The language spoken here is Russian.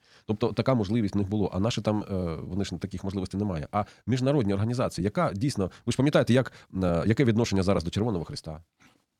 Тобто, така можливість в них було. А наше там вони ж таких можливостей немає. А міжнародні організації, яка дійсно, ви ж пам'ятаєте, як, яке відношення зараз до Червоного Христа?